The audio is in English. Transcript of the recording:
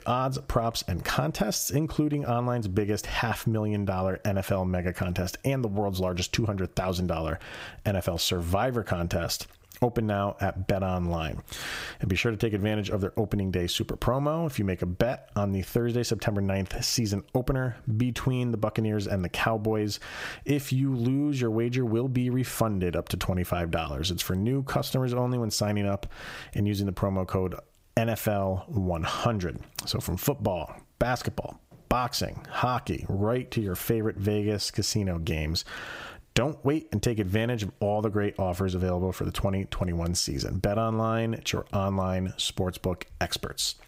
odds, props, and contests, including online's biggest half million dollar NFL mega contest and the world's largest $200,000 NFL survivor contest, open now at betonline. And be sure to take advantage of their opening day super promo. If you make a bet on the Thursday, September 9th season opener between the Buccaneers and the Cowboys, if you lose, your wager will be refunded up to $25. It's for new customers only when signing up and using the promo code NFL100. So, from football, basketball, boxing, hockey, right to your favorite Vegas casino games. Don't wait and take advantage of all the great offers available for the 2021 season. Bet online at your online sportsbook experts.